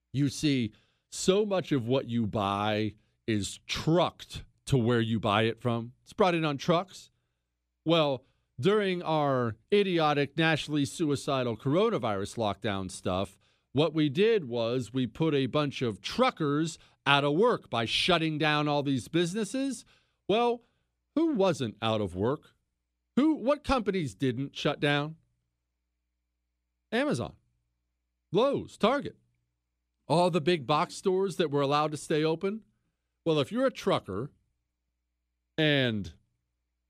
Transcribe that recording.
You see, so much of what you buy is trucked to where you buy it from. It's brought in on trucks. Well, during our idiotic nationally suicidal coronavirus lockdown stuff, what we did was we put a bunch of truckers out of work by shutting down all these businesses. Well, who wasn't out of work? Who what companies didn't shut down? Amazon, Lowe's, Target. All the big box stores that were allowed to stay open. Well, if you're a trucker and